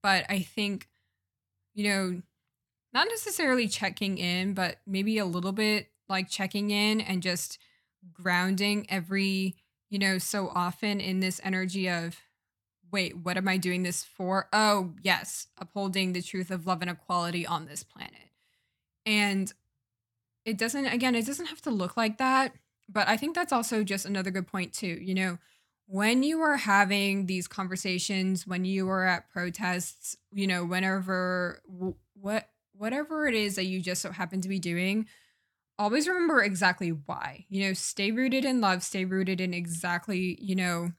but I think, you know, not necessarily checking in, but maybe a little bit like checking in and just grounding every you know so often in this energy of. Wait, what am I doing this for? Oh, yes, upholding the truth of love and equality on this planet. And it doesn't, again, it doesn't have to look like that. But I think that's also just another good point, too. You know, when you are having these conversations, when you are at protests, you know, whenever, wh- what whatever it is that you just so happen to be doing, always remember exactly why. You know, stay rooted in love, stay rooted in exactly, you know,